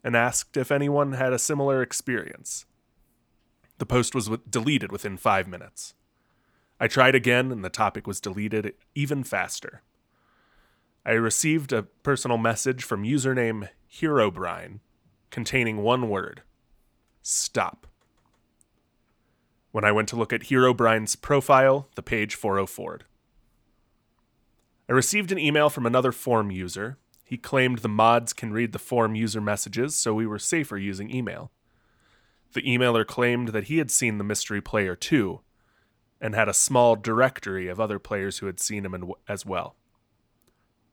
and asked if anyone had a similar experience. The post was with- deleted within five minutes. I tried again and the topic was deleted even faster. I received a personal message from username Herobrine containing one word stop. When I went to look at Herobrine's profile, the page 404. I received an email from another form user. He claimed the mods can read the form user messages, so we were safer using email. The emailer claimed that he had seen the mystery player too, and had a small directory of other players who had seen him as well.